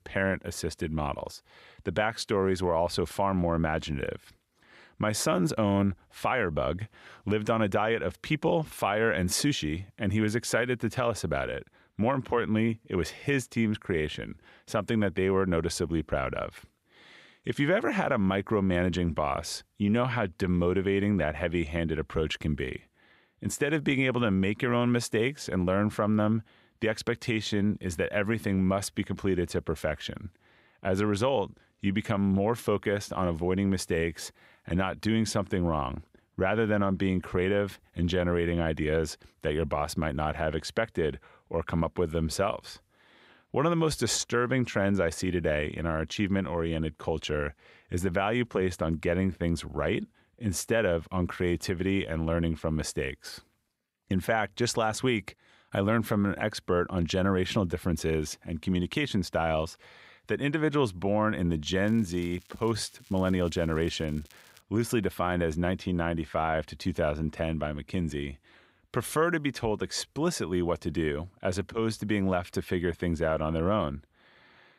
parent assisted models. The backstories were also far more imaginative. My son's own Firebug lived on a diet of people, fire, and sushi, and he was excited to tell us about it. More importantly, it was his team's creation, something that they were noticeably proud of. If you've ever had a micromanaging boss, you know how demotivating that heavy handed approach can be. Instead of being able to make your own mistakes and learn from them, the expectation is that everything must be completed to perfection. As a result, you become more focused on avoiding mistakes and not doing something wrong, rather than on being creative and generating ideas that your boss might not have expected or come up with themselves. One of the most disturbing trends I see today in our achievement oriented culture is the value placed on getting things right instead of on creativity and learning from mistakes. In fact, just last week, I learned from an expert on generational differences and communication styles that individuals born in the Gen Z post millennial generation, loosely defined as 1995 to 2010 by McKinsey, Prefer to be told explicitly what to do as opposed to being left to figure things out on their own.